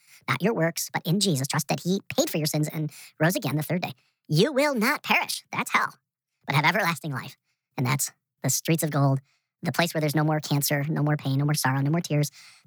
not your works, but in Jesus, trust that he paid for your sins and rose again the third day, you will not perish. That's hell, but have everlasting life. And that's the streets of gold, the place where there's no more cancer, no more pain, no more sorrow, no more tears.